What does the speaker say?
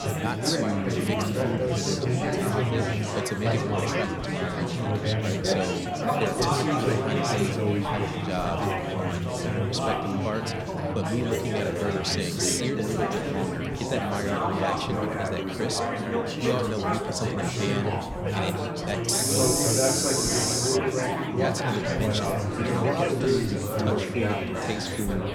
not to fix the food because there was nothing wrong with it, but to make it more attractive to non-vegan eaters, right? So there are a ton of people behind the scenes that did a hell of a job on, you know, their respective parts. But me looking at a burger saying, sear it a little bit longer, get that Maillard reaction because that crisp, we all know when we put something in the pan and it that that's another dimension. You can look at food, you can touch food, you can taste food.